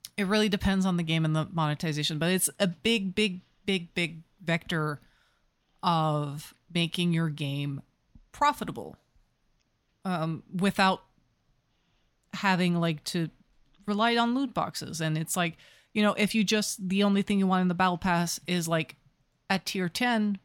it really depends on the game and the monetization but it's a big big big big vector of making your game profitable um, without having like to rely on loot boxes and it's like you know if you just the only thing you want in the battle pass is like at tier 10